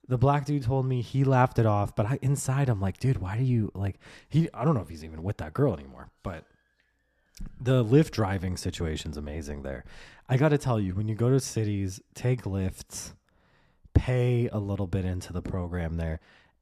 the black dude told me he laughed it off, but I inside I'm like, dude, why do you like he I don't know if he's even with that girl anymore, but the lift driving situation is amazing there. I got to tell you, when you go to cities, take lifts, pay a little bit into the program there,